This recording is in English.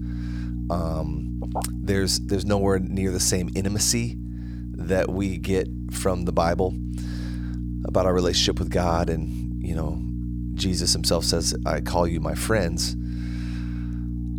Um, there's there's nowhere near the same intimacy that we get from the Bible about our relationship with God. And you know, Jesus Himself says, "I call you my friends."